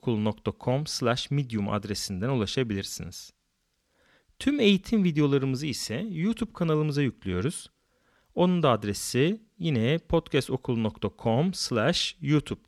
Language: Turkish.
adresinden ulaşabilirsiniz. Tüm eğitim videolarımızı ise YouTube kanalımıza yüklüyoruz. Onun da adresi yine